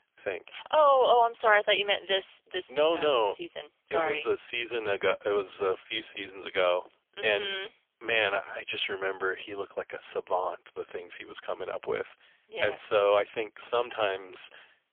I think. Oh, oh, I am sorry. I thought you meant this. This no, uh, no season. Sorry. It was a season ago. It was a few seasons ago, mm-hmm. and man, I just remember he looked like a savant. The things he was coming up with, yes. and so I think sometimes.